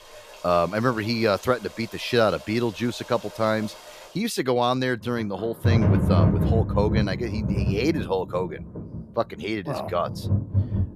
Um I remember he uh, threatened to beat the shit out of Beetlejuice a couple times. He used to go on there during the whole thing with um with Hulk Hogan. I get he, he hated Hulk Hogan. Fucking hated wow. his guts.